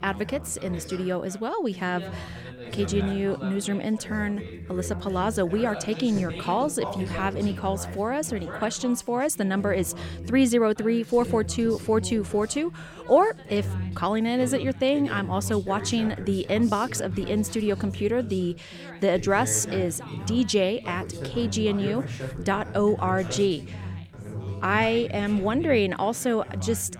Advocates, in the studio as well. We have kgnu newsroom intern alyssa palazzo we are taking your calls if you have any calls for us or any questions for us the number is 303-442-4242 or if calling in isn't your thing i'm also watching the inbox of the in studio computer the the address is dj at kgnu.org i am wondering also just uh,